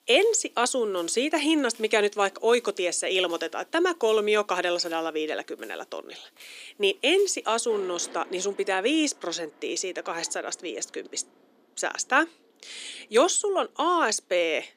Ensi asunnon siitä hinnasta, mikä nyt vaikka oikotiessä ilmoitetaan, että tämä kolmio 250 tonnilla, niin ensi asunnosta niin sun pitää 5 prosenttia siitä 250 säästää. Jos sulla on